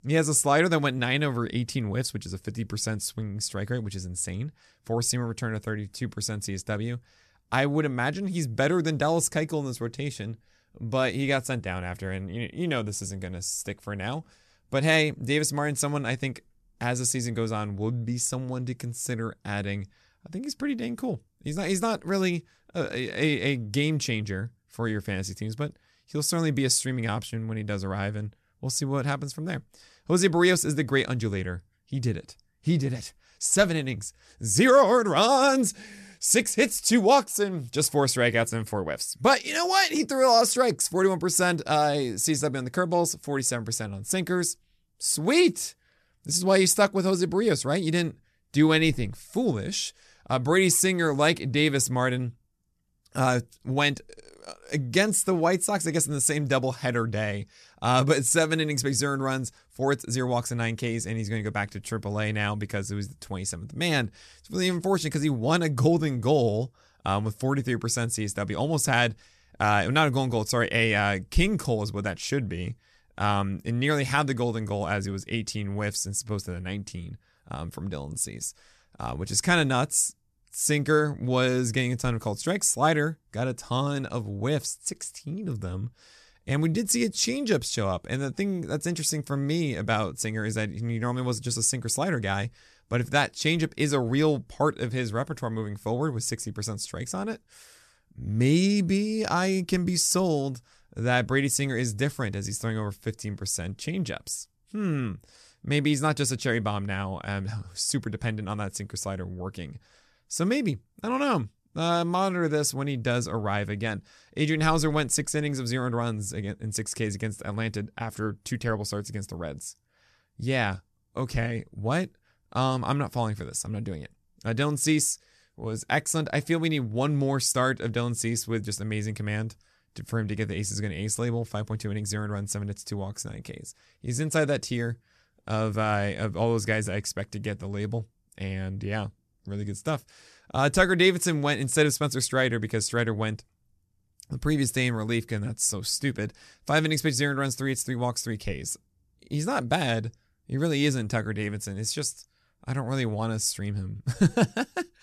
he has a slider that went 9 over 18 whiffs which is a 50% swinging strike rate which is insane 4 seam return of 32% csw i would imagine he's better than dallas Keuchel in this rotation but he got sent down after and you know this isn't going to stick for now but hey davis martin someone i think as the season goes on would be someone to consider adding i think he's pretty dang cool he's not he's not really a, a, a game changer for your fantasy teams but he'll certainly be a streaming option when he does arrive and We'll see what happens from there. Jose Barrios is the great undulator. He did it. He did it. Seven innings. Zero hard runs. Six hits, two walks, and just four strikeouts and four whiffs. But you know what? He threw a lot of strikes. 41% uh, CSW on the curveballs. 47% on sinkers. Sweet. This is why you stuck with Jose Barrios, right? You didn't do anything foolish. A Brady Singer, like Davis Martin... Uh, went against the White Sox, I guess, in the same double header day. Uh, but seven innings, big zero runs, fourth zero walks, and nine Ks. And he's going to go back to AAA now because it was the 27th man. It's really unfortunate because he won a golden goal um, with 43% That CSW. Almost had, uh, not a golden goal, sorry, a uh, king Cole is what that should be. Um, and nearly had the golden goal as it was 18 whiffs and supposed to the 19 um, from Dylan Cease, uh, which is kind of nuts. Sinker was getting a ton of called strikes slider got a ton of whiffs 16 of them and we did see a change-up show up and the thing that's interesting for me about singer is that he normally wasn't Just a sinker slider guy, but if that change-up is a real part of his repertoire moving forward with 60% strikes on it Maybe I can be sold that Brady singer is different as he's throwing over 15% change-ups Hmm, maybe he's not just a cherry bomb now and super dependent on that sinker slider working so, maybe. I don't know. Uh, monitor this when he does arrive again. Adrian Hauser went six innings of zero and runs again in six Ks against Atlanta after two terrible starts against the Reds. Yeah. Okay. What? Um, I'm not falling for this. I'm not doing it. Uh, Dylan Cease was excellent. I feel we need one more start of Dylan Cease with just amazing command for him to get the Aces is going to ace label 5.2 innings, zero and runs, seven hits, two walks, nine Ks. He's inside that tier of, uh, of all those guys that I expect to get the label. And yeah. Really good stuff. Uh, Tucker Davidson went instead of Spencer Strider because Strider went the previous day in relief. And that's so stupid. Five innings, pitch, zero runs, three hits, three walks, three Ks. He's not bad. He really isn't Tucker Davidson. It's just, I don't really want to stream him.